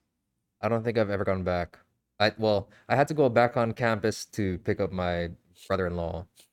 I don't think I've ever gone back. I well, I had to go back on campus to pick up my brother in law.